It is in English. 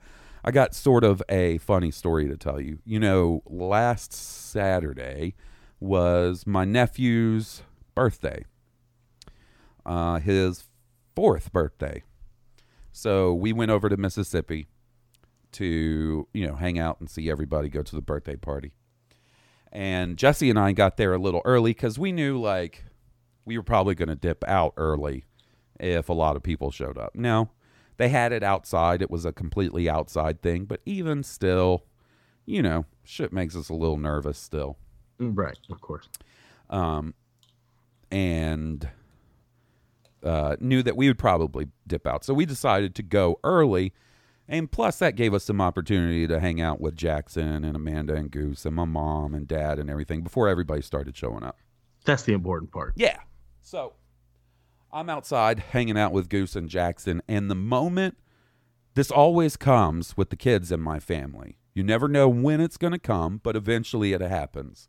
I got sort of a funny story to tell you. You know, last Saturday was my nephew's birthday, uh, his fourth birthday. So, we went over to Mississippi to, you know, hang out and see everybody go to the birthday party. And Jesse and I got there a little early because we knew, like, we were probably going to dip out early if a lot of people showed up no they had it outside it was a completely outside thing but even still you know shit makes us a little nervous still right of course um and uh knew that we would probably dip out so we decided to go early and plus that gave us some opportunity to hang out with jackson and amanda and goose and my mom and dad and everything before everybody started showing up that's the important part yeah so I'm outside hanging out with Goose and Jackson, and the moment this always comes with the kids in my family. You never know when it's going to come, but eventually it happens.